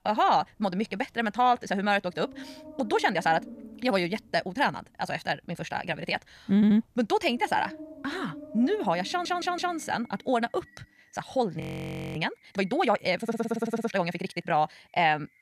aha, mådde mycket bättre mentalt, så här humöret åkte upp. Och då kände jag så här att, jag var ju jätteotränad, alltså efter min första graviditet. Mm. Men då tänkte jag så här, aha, nu har jag chansen att ordna upp så här, hållningen det var ju då jag eh, för första gången fick riktigt bra